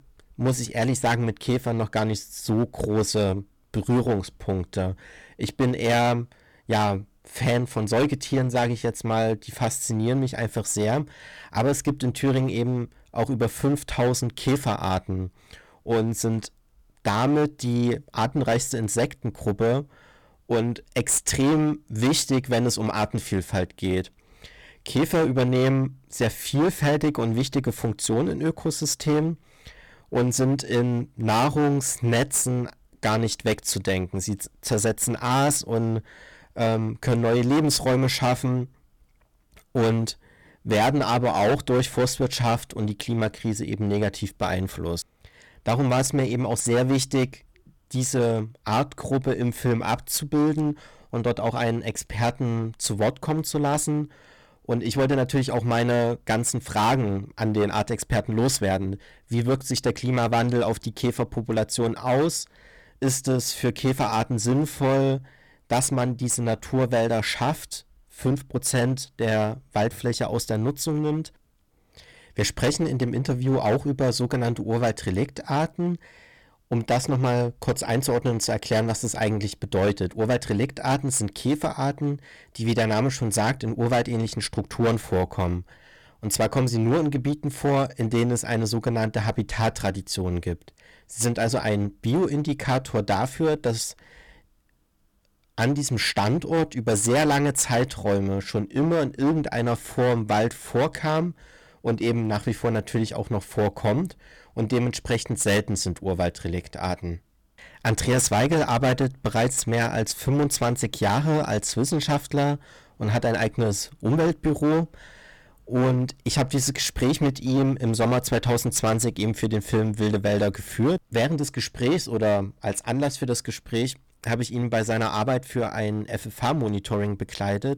muss ich ehrlich sagen, mit Käfern noch gar nicht so große Berührungspunkte. Ich bin eher ja, Fan von Säugetieren, sage ich jetzt mal, die faszinieren mich einfach sehr. Aber es gibt in Thüringen eben. Auch über 5000 Käferarten und sind damit die artenreichste Insektengruppe und extrem wichtig, wenn es um Artenvielfalt geht. Käfer übernehmen sehr vielfältige und wichtige Funktionen in Ökosystemen und sind in Nahrungsnetzen gar nicht wegzudenken. Sie zersetzen Aas und ähm, können neue Lebensräume schaffen und werden aber auch durch Forstwirtschaft und die Klimakrise eben negativ beeinflusst. Darum war es mir eben auch sehr wichtig, diese Artgruppe im Film abzubilden und dort auch einen Experten zu Wort kommen zu lassen. Und ich wollte natürlich auch meine ganzen Fragen an den Artexperten loswerden. Wie wirkt sich der Klimawandel auf die Käferpopulation aus? Ist es für Käferarten sinnvoll, dass man diese Naturwälder schafft? 5% der Waldfläche aus der Nutzung nimmt. Wir sprechen in dem Interview auch über sogenannte Urwaldreliktarten, um das nochmal kurz einzuordnen und zu erklären, was das eigentlich bedeutet. Urwaldreliktarten sind Käferarten, die, wie der Name schon sagt, in urwaldähnlichen Strukturen vorkommen. Und zwar kommen sie nur in Gebieten vor, in denen es eine sogenannte Habitattradition gibt. Sie sind also ein Bioindikator dafür, dass an diesem Standort über sehr lange Zeiträume schon immer in irgendeiner Form Wald vorkam und eben nach wie vor natürlich auch noch vorkommt und dementsprechend selten sind Urwaldreliktarten. Andreas Weigel arbeitet bereits mehr als 25 Jahre als Wissenschaftler und hat ein eigenes Umweltbüro und ich habe dieses Gespräch mit ihm im Sommer 2020 eben für den Film Wilde Wälder geführt. Während des Gesprächs oder als Anlass für das Gespräch habe ich ihn bei seiner Arbeit für ein FFH-Monitoring